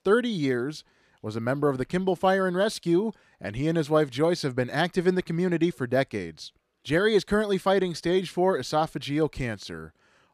30 years, was a member of the Kimball Fire and Rescue, and he and his wife Joyce have been active in the community for decades. Jerry is currently fighting stage four esophageal cancer.